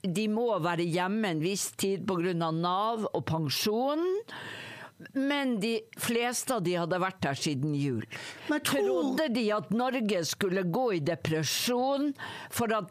de må være hjemme en viss tid pga. Nav og pensjon. Men de fleste av de hadde vært her siden jul. Trodde tror... de at Norge skulle gå i depresjon? For at